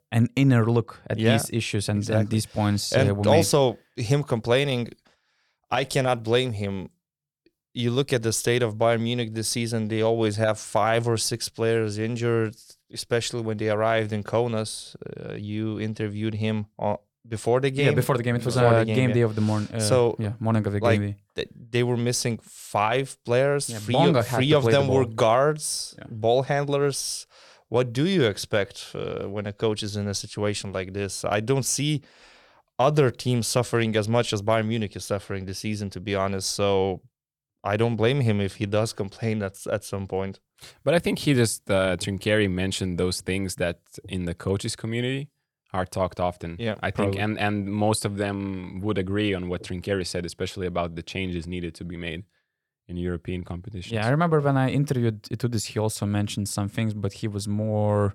an inner look at yeah, these issues and, exactly. and these points. And uh, also made. him complaining, I cannot blame him. You look at the state of Bayern Munich this season, they always have five or six players injured, especially when they arrived in konas uh, You interviewed him on, before the game yeah before the game it was before a game, game yeah. day of the morning uh, so yeah morning of the game like, day. they were missing five players yeah, three Bongo of, three of play them the were guards yeah. ball handlers what do you expect uh, when a coach is in a situation like this i don't see other teams suffering as much as Bayern munich is suffering this season to be honest so i don't blame him if he does complain at, at some point but i think he just uh, trinkeri mentioned those things that in the coaches community are talked often. Yeah. I probably. think and, and most of them would agree on what Trinkeri said, especially about the changes needed to be made in European competition. Yeah, I remember when I interviewed Itudis, he also mentioned some things, but he was more